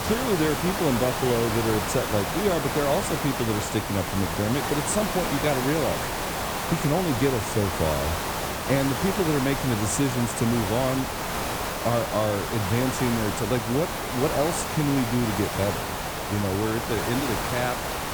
Clearly, there are people in Buffalo that are upset like we are, but there are also people that are sticking up for McDermott. But at some point, you got to realize. He can only get us so far. And the people that are making the decisions to move on are, are advancing there to like, what, what else can we do to get better? You know, we're at the end of the cap.